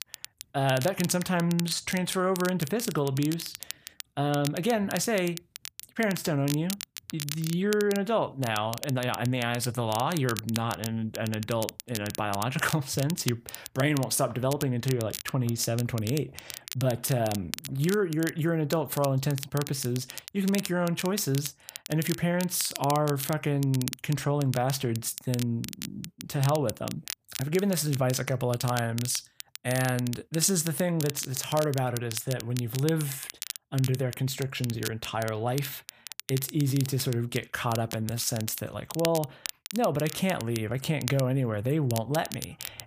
that can sometimes transfer over into physical abuse. Um, again, I say, parents don't own you. You're an adult now in the eyes of the law. You're not an adult in a biological sense. Your brain won't stop developing until you're like 27, 28. But um, you're, you're, you're an adult for all intents and purposes. You can make your own choices. And if your parents are fucking controlling bastards, then to hell with them. I've given this advice a couple of times. And this is the thing that's, that's hard about it is that when you've lived under their constrictions your entire life, it's easy to sort of get caught up in the sense that, like, well, no, but I can't leave. I can't go anywhere. They won't let me.